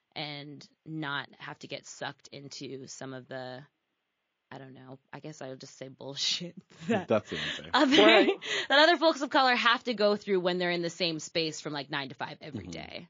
and not have to get sucked into some of the I don't know. I guess I'll just say bullshit. That that's insane. Right. That other folks of color have to go through when they're in the same space from like nine to five every